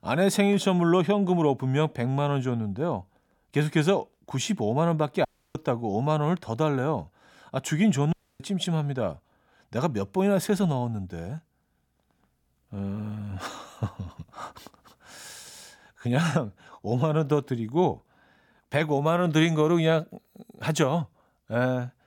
아내 생일 선물로 현금으로 분명 100만 원 줬는데요. 계속해서 95만 원밖에 들었다고 5만 원을 더 달래요. 아 주긴 줬는데 찜찜합니다. 내가 몇 번이나 세서 넣었는데. 그냥 5만 원더 드리고 105만 원 드린 거로 그냥 하죠.